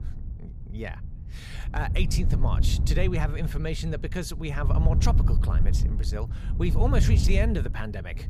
yeah. Uh, 18th of March. Today we have information that because we have a more tropical climate in Brazil, we've almost reached the end of the pandemic.